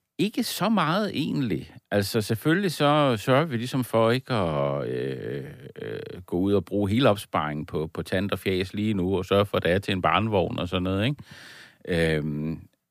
ikke så meget egentlig. Altså selvfølgelig så sørger vi ligesom for ikke at øh, øh, gå ud og bruge hele opsparingen på, på tand og fjæs lige nu, og sørge for, at det er til en barnvogn og sådan noget, ikke?